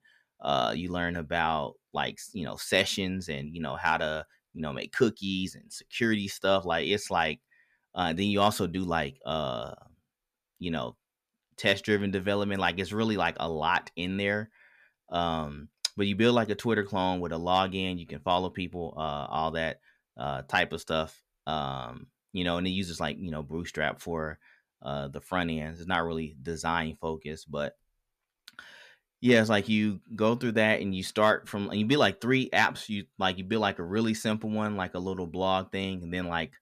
uh you learn about like you know sessions and you know how to you know make cookies and security stuff like it's like uh then you also do like uh you know test driven development like it's really like a lot in there um but you build like a Twitter clone with a login. You can follow people, uh, all that uh, type of stuff. Um, you know, and it uses like you know Bootstrap for uh, the front end. It's not really design focused, but yeah, it's like you go through that and you start from. and You build like three apps. You like you build like a really simple one, like a little blog thing, and then like